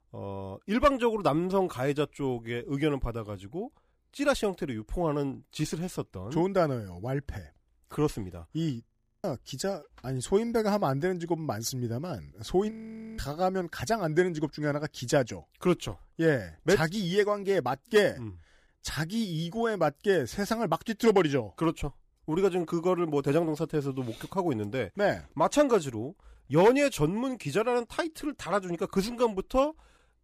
어, 일방적으로 남성 가해자 쪽에 의견을 받아가지고, 찌라시 형태로 유포하는 짓을 했었던. 좋은 단어예요. 왈패. 그렇습니다. 이, 특히나 기자, 아니, 소인배가 하면 안 되는 직업은 많습니다만, 소인배가 다가가면 가장 안 되는 직업 중에 하나가 기자죠. 그렇죠. 예. 맥... 자기 이해관계에 맞게, 음. 자기 이고에 맞게 세상을 막 뒤틀어버리죠. 그렇죠. 우리가 지금 그거를 뭐 대장동 사태에서도 목격하고 있는데, 네. 마찬가지로, 연예 전문 기자라는 타이틀을 달아주니까 그 순간부터